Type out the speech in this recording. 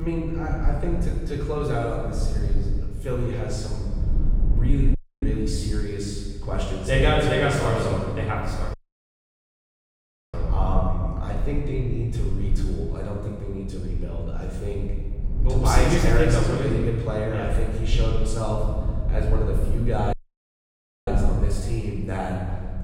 mean, I, I think to to close out on this series, Philly has some really really serious questions. They got They got to start it over. They have to start it over. Um, I think they need to retool. I don't think they need to rebuild. I think but Tobias see, Harris thing, is a you... really good player. Yeah. I think he showed himself. As one of the few guys on this team that